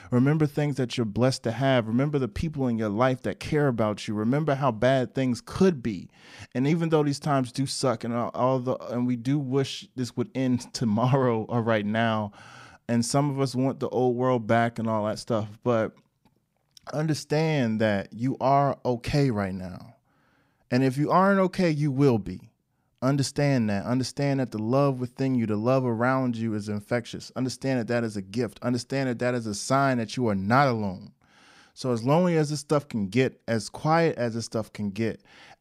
Remember things that you're blessed to have. Remember the people in your life that care about you. Remember how bad things could be. And even though these times do suck and all, all the and we do wish this would end tomorrow or right now, and some of us want the old world back and all that stuff, but Understand that you are okay right now. And if you aren't okay, you will be. Understand that. Understand that the love within you, the love around you is infectious. Understand that that is a gift. Understand that that is a sign that you are not alone. So, as lonely as this stuff can get, as quiet as this stuff can get,